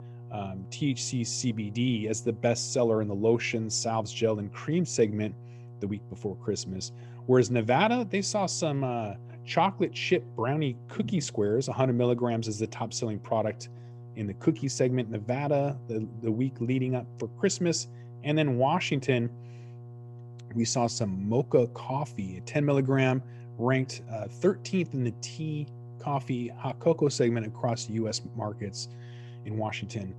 um, THC CBD as the best seller in the lotion, salves, gel, and cream segment the week before Christmas. Whereas Nevada, they saw some uh, chocolate chip brownie cookie squares, 100 milligrams is the top selling product in the cookie segment. Nevada, the, the week leading up for Christmas. And then Washington, we saw some mocha coffee, a 10 milligram, ranked uh, 13th in the tea, coffee, hot cocoa segment across the US markets in Washington.